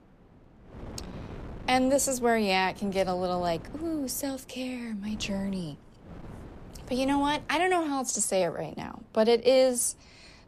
And this is where, yeah, it can get a little like, ooh, self care, my journey. But you know what? I don't know how else to say it right now, but it is